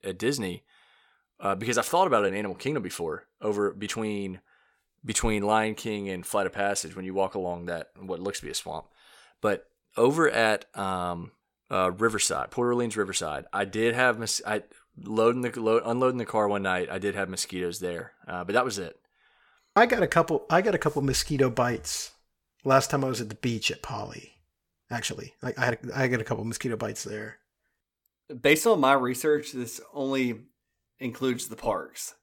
at Disney, uh, because I've thought about it an Animal Kingdom before over between between Lion King and Flight of Passage when you walk along that what looks to be a swamp, but over at um, uh, Riverside, Port Orleans Riverside, I did have mis- I loading the load, unloading the car one night, I did have mosquitoes there, uh, but that was it i got a couple i got a couple mosquito bites last time i was at the beach at polly actually i, I had a, I got a couple mosquito bites there based on my research this only includes the parks